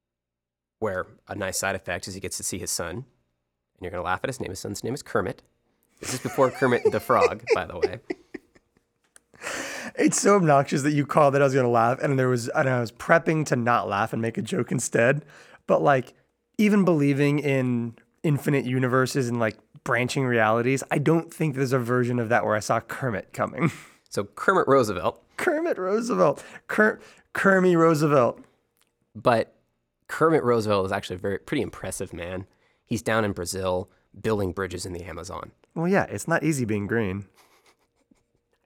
where a nice side effect is he gets to see his son, and you're gonna laugh at his name. His son's name is Kermit. This is before Kermit the Frog, by the way. It's so obnoxious that you called that I was gonna laugh, and there was know, I was prepping to not laugh and make a joke instead, but like even believing in. Infinite universes and like branching realities. I don't think there's a version of that where I saw Kermit coming. so Kermit Roosevelt. Kermit Roosevelt. Kermit, Kermit Roosevelt. But Kermit Roosevelt is actually a very pretty impressive man. He's down in Brazil building bridges in the Amazon. Well, yeah, it's not easy being green.